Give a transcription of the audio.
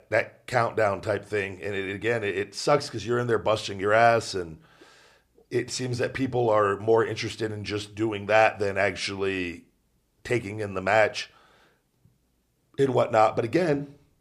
that countdown type thing, and it, again, it, it sucks because you're in there busting your ass, and it seems that people are more interested in just doing that than actually taking in the match and whatnot. But again,